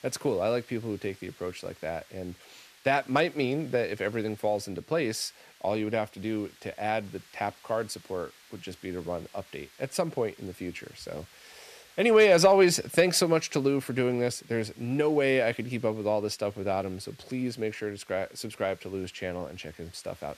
that's cool, I like people who take the approach like that, and that might mean that if everything falls into place, all you would have to do to add the tap card support would just be to run update at some point in the future. So, anyway, as always, thanks so much to Lou for doing this. There's no way I could keep up with all this stuff without him. So, please make sure to scri- subscribe to Lou's channel and check his stuff